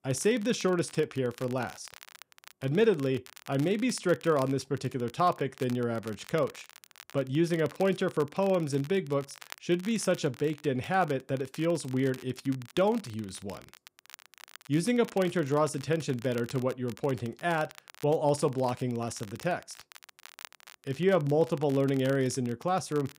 I saved the shortest tip here for last. Admittedly, I may be stricter on this particular topic than your average coach, but using a pointer for poems and big books should be such a baked in habit that it feels weird if you don't use one. Using a pointer draws attention better to what you're pointing at while also blocking less of the text. If you have multiple learning areas in your classroom,